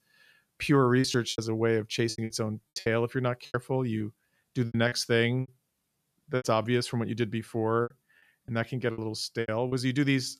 pure research has a way of chasing its own tail if you're not careful you do the next thing that's obvious from what you did before and that can get a little stale was you do these